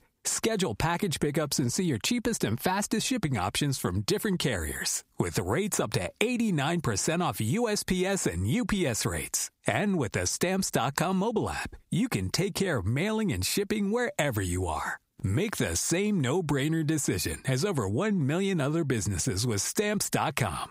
Schedule package pickups and see your cheapest and fastest shipping options from different carriers, with rates up to 89% off USPS and UPS rates, and with the Stamps.com mobile app. You can take care of mailing and shipping wherever you are. Make the same no brainer decision as over 1 million other businesses with Stamps.com.